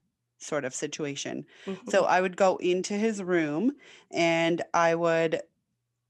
sort of situation mm-hmm. so i would go into his room and i would